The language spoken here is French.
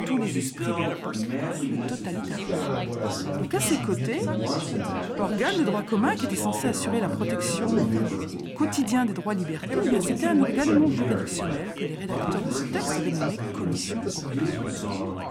tous les esprits de l'époque, le totalitarisme. Donc à ses côtés, l'organe de droit commun qui était censé assurer la protection au quotidien des droits-libertés, eh c'était un organe non juridictionnel que les rédacteurs de ce texte avaient nommé « Commission européenne ».